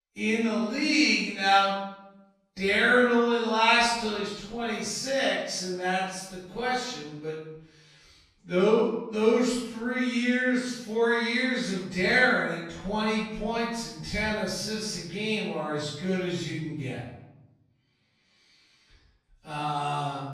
in the league now darren only lasts till he's 26 and that's the question but those three years four years of darren at 20 points and 10 assists a game are as good as you can get uh,